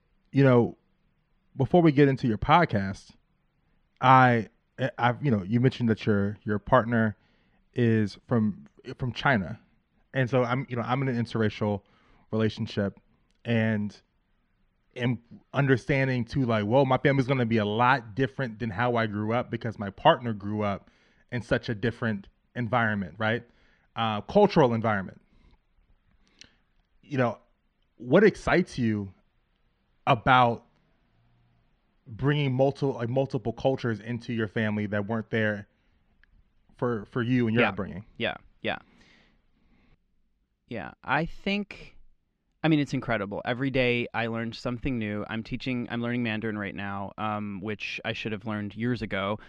you know, before we get into your podcast, I I've you know you mentioned that your your partner is from from China, and so I'm you know I'm in an interracial relationship, and and understanding to like well my family is going to be a lot different than how I grew up because my partner grew up in such a different environment right uh cultural environment you know what excites you about bringing multiple like, multiple cultures into your family that weren't there for for you and your yeah. upbringing yeah yeah yeah i think i mean it's incredible every day i learned something new i'm teaching i'm learning mandarin right now um which i should have learned years ago